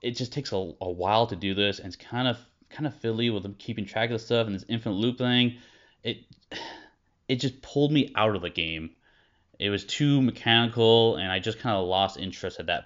it just takes a, a while to do this and it's kind of kind of fiddly with them keeping track of the stuff and this infinite loop thing it, it just pulled me out of the game it was too mechanical and i just kind of lost interest at that